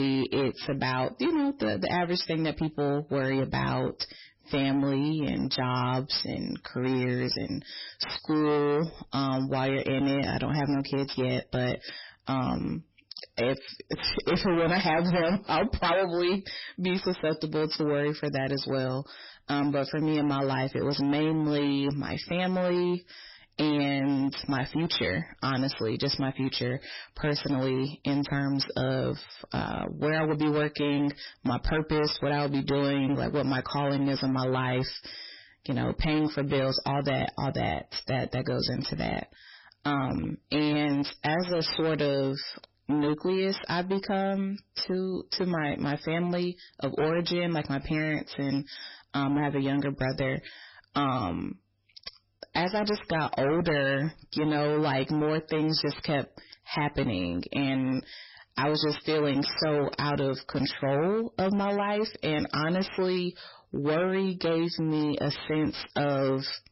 it's about you know the the average thing that people worry about. Family and jobs and careers and school. Um, while you're in it, I don't have no kids yet. But um, if if it when I have them, I'll probably be susceptible to worry for that as well. Um, but for me in my life, it was mainly my family and my future, honestly, just my future personally, in terms of, uh, where I will be working, my purpose, what I'll be doing, like what my calling is in my life, you know, paying for bills, all that, all that, that, that goes into that. Um, and as a sort of nucleus, I've become to, to my, my family of origin, like my parents and, um, I have a younger brother, um, as I just got older, you know, like more things just kept happening. And I was just feeling so out of control of my life. And honestly, worry gave me a sense of